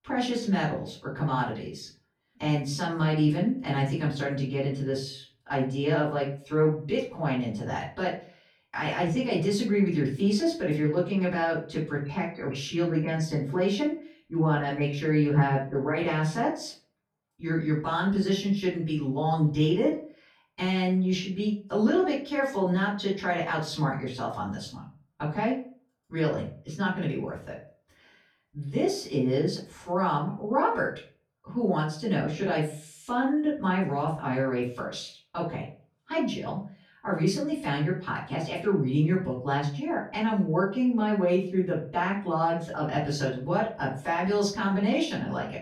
precious metals or commodities. And some might even, and I think I'm starting to get into this idea of like throw Bitcoin into that. But I, I think I disagree with your thesis. But if you're looking about to protect or shield against inflation, you want to make sure you have the right assets. Your, your bond position shouldn't be long dated, and you should be a little bit careful not to try to outsmart yourself on this one. Okay? Really, it's not going to be worth it. This is from Robert, who wants to know Should I fund my Roth IRA first? Okay. Hi, Jill. I recently found your podcast after reading your book last year, and I'm working my way through the backlogs of episodes. What a fabulous combination. I like